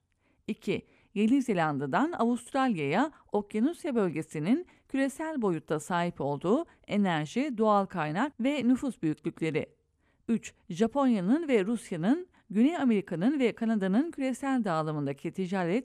2. Yeni Zelanda'dan Avustralya'ya Okyanusya bölgesinin küresel boyutta sahip olduğu enerji, doğal kaynak ve nüfus büyüklükleri. 3. Japonya'nın ve Rusya'nın, Güney Amerika'nın ve Kanada'nın küresel dağılımındaki